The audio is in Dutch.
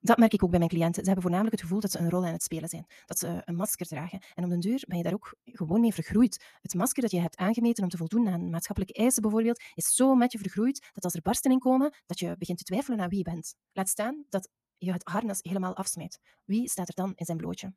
Dat merk ik ook bij mijn cliënten. Ze hebben voornamelijk het gevoel dat ze een rol aan het spelen zijn, dat ze een masker dragen. En om de duur ben je daar ook gewoon mee vergroeid. Het masker dat je hebt aangemeten om te voldoen aan maatschappelijke eisen bijvoorbeeld, is zo met je vergroeid dat als er barsten inkomen, dat je begint te twijfelen naar wie je bent. Laat staan dat je het harnas helemaal afsmijdt. Wie staat er dan in zijn blootje?